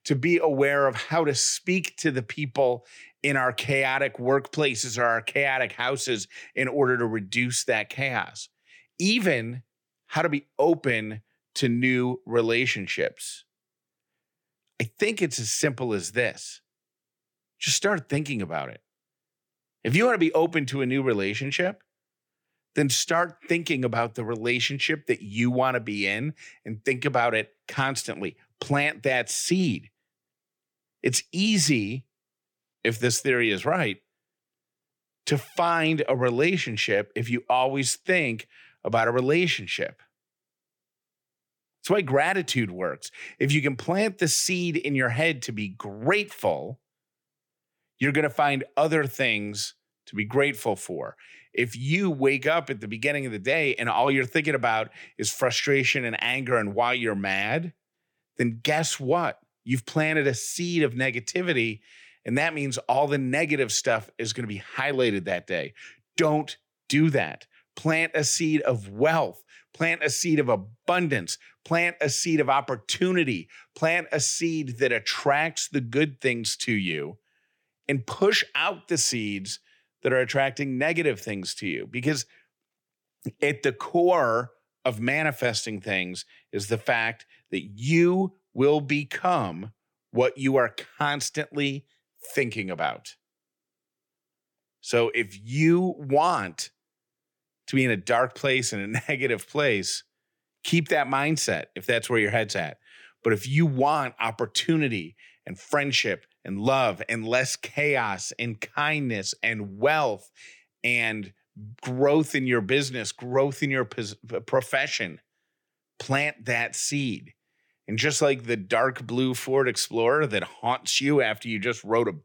to be aware of how to speak to the people in our chaotic workplaces or our chaotic houses in order to reduce that chaos, even how to be open to new relationships. I think it's as simple as this. Just start thinking about it. If you want to be open to a new relationship, then start thinking about the relationship that you want to be in and think about it constantly. Plant that seed. It's easy, if this theory is right, to find a relationship if you always think about a relationship. That's why gratitude works. If you can plant the seed in your head to be grateful, you're going to find other things. To be grateful for. If you wake up at the beginning of the day and all you're thinking about is frustration and anger and why you're mad, then guess what? You've planted a seed of negativity. And that means all the negative stuff is gonna be highlighted that day. Don't do that. Plant a seed of wealth, plant a seed of abundance, plant a seed of opportunity, plant a seed that attracts the good things to you and push out the seeds. That are attracting negative things to you because at the core of manifesting things is the fact that you will become what you are constantly thinking about. So if you want to be in a dark place and a negative place, keep that mindset if that's where your head's at. But if you want opportunity, and friendship and love and less chaos and kindness and wealth and growth in your business, growth in your p- profession. Plant that seed. And just like the dark blue Ford Explorer that haunts you after you just wrote a